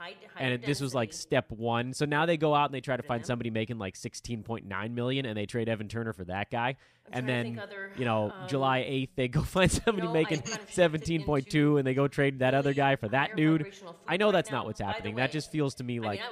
And it, this was like step one. So now they go out and they try to find somebody making like 16.9 million and they trade Evan Turner for that guy. And then, you know, July 8th, they go find somebody making 17.2 and they go trade that other guy for that dude. I know that's not what's happening. That just feels to me like